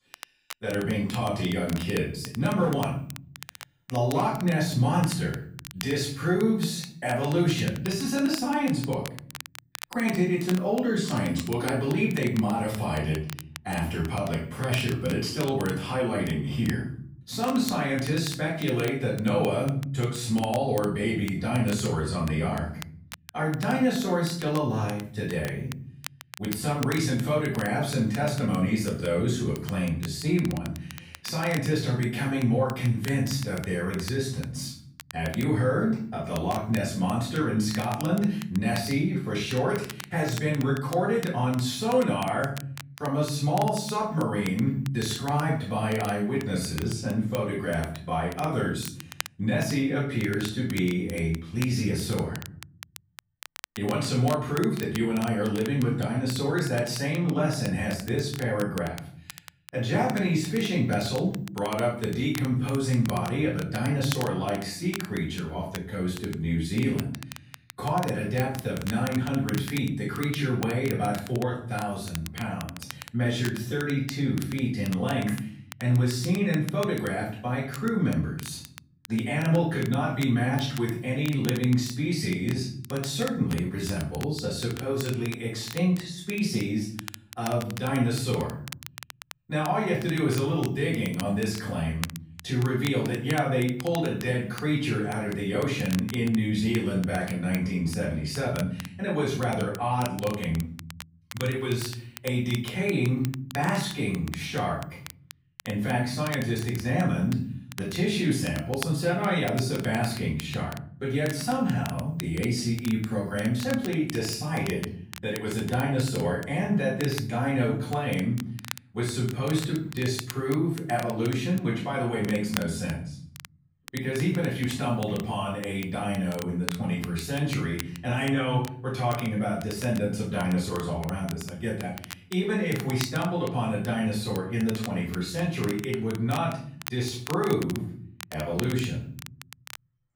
that are being taught to young kids. number one, the loch ness monster disproves evolution this isn't a science book granted it's an older science book i believe they've modified it after public pressure but it's still worth highlighting here some scientists speculate that noah took small or baby dinosaurs on the ark are dinosaurs still alive today with some recent photographs and testimonies of those who have claimed to see one, scientists are becoming more convinced of their existence. Have you heard of the Loch Ness Monster in Scotland? Nessie, for short, has been recorded on sonar from a small submarine described by eyewitnesses and photographed by others. Nessie appears to be a plesiosaur. You want some more proof that you and I are living with dinosaurs? That same lesson has this paragraph. A Japanese fishing vessel brought up the decomposing body of a dinosaur like sea creature off the coast of New Zealand. Caught at a depth of 900 feet, the creature weighed about 4,000 pounds, measured 32 feet in length, and was seen and photographed by crew members. The animal could not be matched with any living species. But certainly resembles a supposedly extinct species of dinosaur. Now, all you have to do is a little digging on this claim to reveal that, yeah, they pulled a dead creature out of the ocean in New Zealand back in 1977, and it was rather odd looking, but it was a decaying basking shark. In fact, scientists examined the tissue samples and said, oh, yeah, this is a basking shark. But yet, somehow, the ACE program simply decided that it was a dinosaur and that this dino claim was supposed to disprove evolution, which, by the way, makes no sense. Because even if you stumbled upon a dino in the 21st century, and I know we're talking about descendants of dinosaurs all around us, I get that. Even if we stumbled upon a dinosaur in the 21st century, it would not disprove evolution.